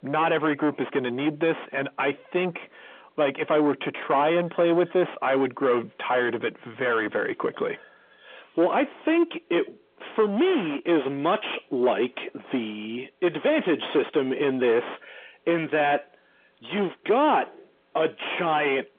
not every group is going to need this and i think like if i were to try and play with this i would grow tired of it very very quickly well i think it for me is much like the advantage system in this in that you've got a giant